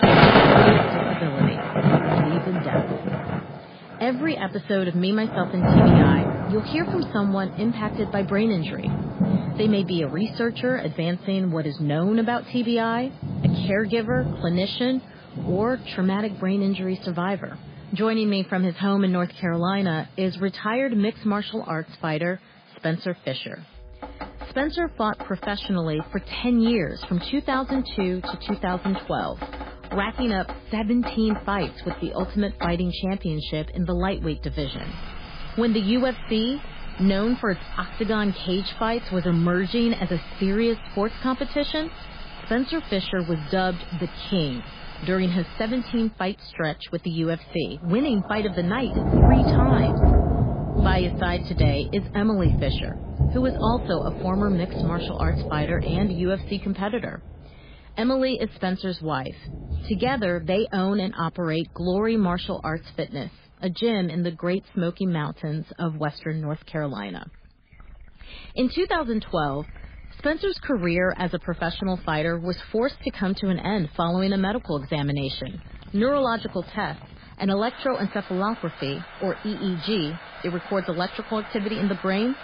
and permanent disability and even death. Every episode of Me, Myself, and TBI, you'll hear from someone impacted by brain injury. They may be a researcher advancing what is known about TBI, a caregiver, clinician, or traumatic brain injury survivor. Joining me from his home in North Carolina is retired mixed martial arts fighter Spencer Fisher. Spencer fought professionally for 10 years from 2002 to 2012, racking up 17 fights with the Ultimate Fighting Championship in the lightweight division. When the UFC Known for its octagon cage fights, was emerging as a serious sports competition, Spencer Fisher was dubbed the king during his 17 fight stretch with the UFC, winning fight of the night 3 times. By his side today is Emily Fisher, who is also a former mixed martial arts fighter and UFC competitor. Emily is Spencer's wife. Together, they own and operate Glory Martial Arts Fitness, a gym in the Great Smoky Mountains of Western North Carolina. In 2012, Spencer's career as a professional fighter was forced to come to an end following a medical examination. Neurological tests and electroencephalography, or EEG, it records electrical activity in the brain,